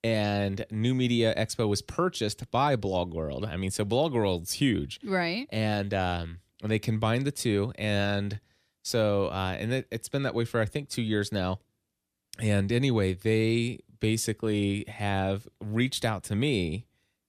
And New Media Expo was purchased by Blog World. I mean, so Blog World's huge. Right. And um, they combined the two. And so, uh, and it, it's been that way for, I think, two years now. And anyway, they. Basically, have reached out to me